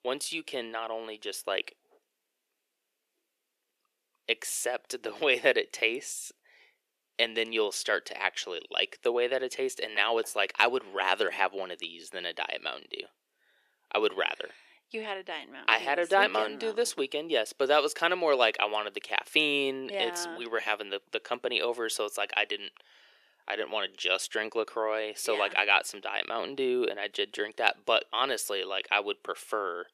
once you can not only just like, except the way that it tastes and then you'll start to actually like the way that it tastes and now it's like I would rather have one of these than a diet mountain Dew I would rather you had a diet mountain Dew. I had this a diet weekend. mountain Dew this weekend yes but that was kind of more like I wanted the caffeine yeah. it's we were having the, the company over so it's like I didn't I didn't want to just drink Lacroix so yeah. like I got some diet Mountain Dew and I did drink that but honestly like I would prefer